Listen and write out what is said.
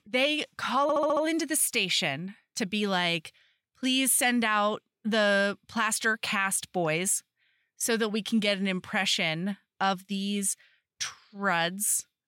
they call into the station to be like, "Please send out the plaster cast boys so that we can get an impression of these truds."